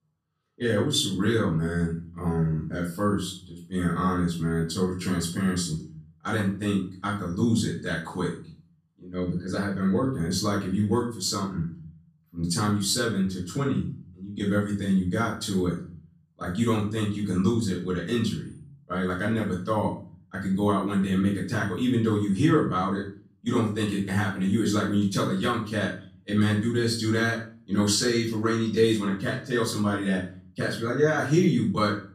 Yeah, it was surreal, man. Um, at first, just being honest, man, total transparency. I didn't think I could lose it that quick you know because i had been working it's like if you work for something from the time you seven to 20 and you give everything you got to it like you don't think you can lose it with an injury right like i never thought i could go out one day and make a tackle even though you hear about it you don't think it can happen to you it's like when you tell a young cat hey man do this do that you know save for rainy days when a cat tells somebody that cats be like yeah i hear you but